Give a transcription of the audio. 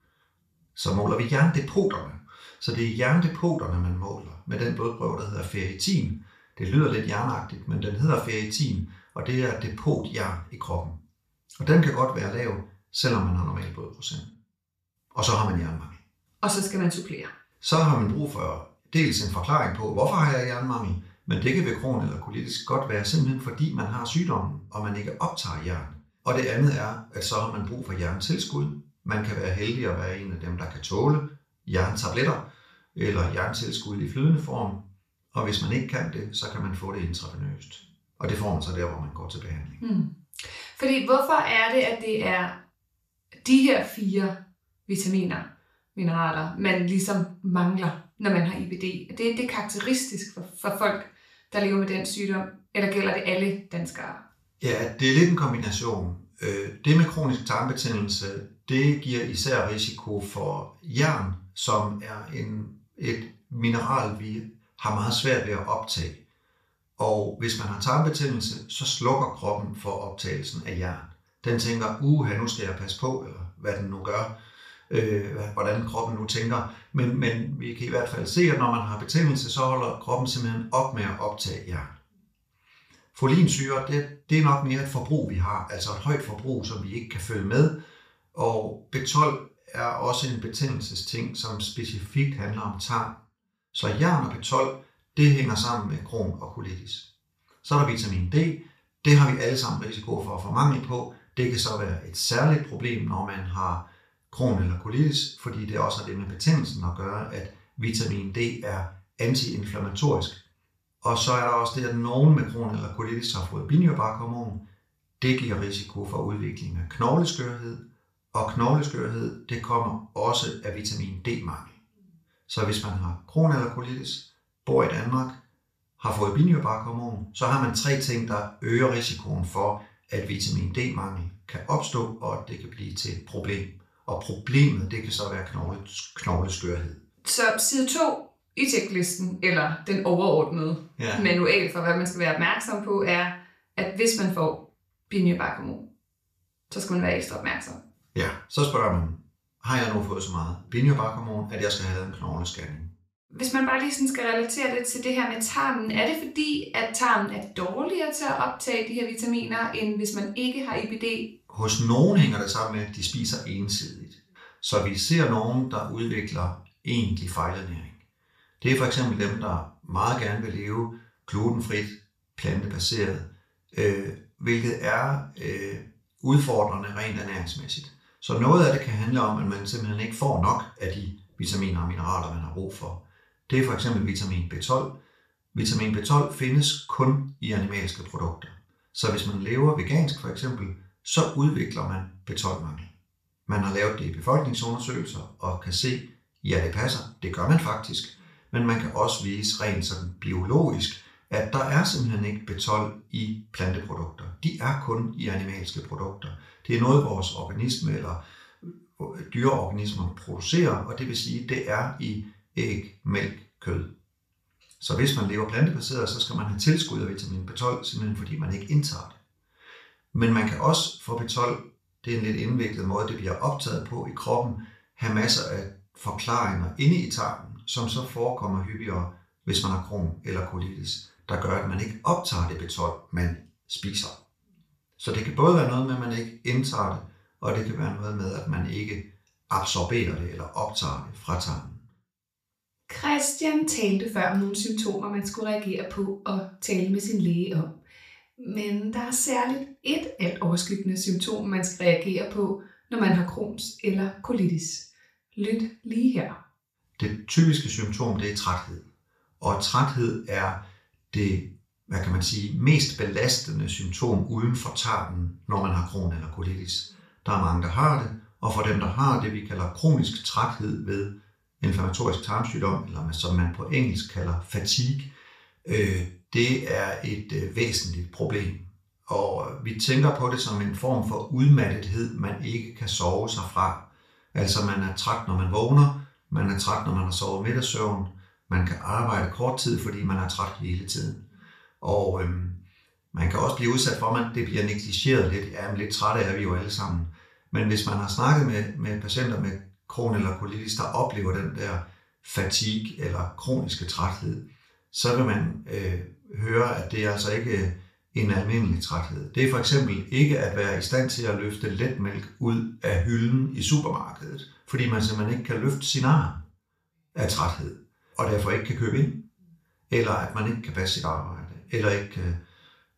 Så måler vi jerndepoterne. Så det er jerndepoterne, man måler med den blodprøve, der hedder ferritin. Det lyder lidt jernagtigt, men den hedder ferritin, og det er det depot jern i kroppen. Og den kan godt være lav, selvom man har normal procent. Og så har man jernmangel. Og så skal man supplere. Så har man brug for dels en forklaring på, hvorfor har jeg jernmangel, men det kan ved kron eller kolitisk godt være simpelthen fordi man har sygdommen, og man ikke optager jern. Og det andet er, at så har man brug for jerntilskud. Man kan være heldig at være en af dem, der kan tåle jerntabletter eller jerntilskud i flydende form. Og hvis man ikke kan det, så kan man få det intravenøst. Og det får man så der, hvor man går til behandling. Mm. Fordi hvorfor er det, at det er de her fire vitaminer, mineraler, man ligesom mangler, når man har IBD? Det, det er det karakteristisk for, for folk, der lever med den sygdom, eller gælder det alle danskere? Ja, det er lidt en kombination. Det med kronisk tarmbetændelse, det giver især risiko for jern, som er en et mineral, vi har meget svært ved at optage. Og hvis man har tarmbetændelse, så slukker kroppen for optagelsen af jern. Den tænker, uha, nu skal jeg passe på, eller hvad den nu gør, øh, hvordan kroppen nu tænker. Men, men vi kan i hvert fald se, at når man har betændelse, så holder kroppen simpelthen op med at optage jern. Folinsyre, det, det er nok mere et forbrug, vi har, altså et højt forbrug, som vi ikke kan følge med. Og betol er også en betændelsesting, som specifikt handler om tarm. Så jern og betol, det hænger sammen med kron og kolitis. Så er der vitamin D. Det har vi alle sammen risiko for at få mangel på. Det kan så være et særligt problem, når man har kron eller kolitis, fordi det også har det med betændelsen at gøre, at vitamin D er antiinflammatorisk. Og så er der også det, at nogen med kron eller kolitis har fået binjørbarkhormon. Det giver risiko for udvikling af knogleskørhed, og knogleskørhed, det kommer også af vitamin D-mangel. Så hvis man har kron eller kolitis, bor i Danmark, har fået binjebarkkorn, så har man tre ting, der øger risikoen for, at vitamin D-mangel kan opstå og at det kan blive til et problem. Og problemet det kan så være knogleskørhed. Så side to i tjeklisten, eller den overordnede ja. manual for hvad man skal være opmærksom på er, at hvis man får binjebarkkorn, så skal man være ekstra opmærksom. Ja, så spørger man har jeg nu fået så meget binyobarkhormon, at jeg skal have lavet en knoglescanning. Hvis man bare lige sådan skal relatere det til det her med tarmen, er det fordi, at tarmen er dårligere til at optage de her vitaminer, end hvis man ikke har IBD? Hos nogen hænger det sammen med, at de spiser ensidigt. Så vi ser nogen, der udvikler egentlig fejlernæring. Det er for eksempel dem, der meget gerne vil leve glutenfrit, plantebaseret, øh, hvilket er øh, udfordrende rent ernæringsmæssigt. Så noget af det kan handle om, at man simpelthen ikke får nok af de vitaminer og mineraler, man har brug for. Det er for eksempel vitamin B12. Vitamin B12 findes kun i animalske produkter. Så hvis man lever vegansk for eksempel, så udvikler man b Man har lavet det i befolkningsundersøgelser og kan se, ja det passer, det gør man faktisk, men man kan også vise rent sådan biologisk, at der er simpelthen ikke b i planteprodukter. De er kun i animalske produkter. Det er noget, vores organisme eller dyreorganismer producerer, og det vil sige, det er i æg, mælk, kød. Så hvis man lever plantebaseret, så skal man have tilskud af vitamin B12, simpelthen fordi man ikke indtager det. Men man kan også få B12, det er en lidt indviklet måde, det bliver optaget på i kroppen, have masser af forklaringer inde i tarmen, som så forekommer hyppigere, hvis man har kron eller kolitis, der gør, at man ikke optager det B12, man spiser. Så det kan både være noget med, at man ikke indtager det, og det kan være noget med, at man ikke absorberer det eller optager det fra tarmen. Christian talte før om nogle symptomer, man skulle reagere på og tale med sin læge om. Men der er særligt et alt overskyggende symptom, man skal reagere på, når man har Crohn's eller kolitis. Lyt lige her. Det typiske symptom, det er træthed. Og træthed er det hvad kan man sige? Mest belastende symptom uden for tarmen, når man har kron eller kolitis. Der er mange, der har det, og for dem, der har det, vi kalder kronisk træthed ved inflammatorisk tarmsygdom, eller som man på engelsk kalder fatig, øh, det er et øh, væsentligt problem. Og vi tænker på det som en form for udmattethed, man ikke kan sove sig fra. Altså man er træt, når man vågner, man er træt, når man har sovet midt i man kan arbejde kort tid, fordi man er træt hele tiden. Og øhm, man kan også blive udsat for, at det bliver negligeret lidt. Ja, men lidt trætte er vi jo alle sammen. Men hvis man har snakket med, med patienter med kron- eller kolitis, der oplever den der fatig eller kroniske træthed, så vil man øh, høre, at det er altså ikke er en almindelig træthed. Det er for eksempel ikke at være i stand til at løfte letmælk ud af hylden i supermarkedet, fordi man simpelthen ikke kan løfte sin arm af træthed, og derfor ikke kan købe ind. Eller at man ikke kan passe sit arbejde, eller ikke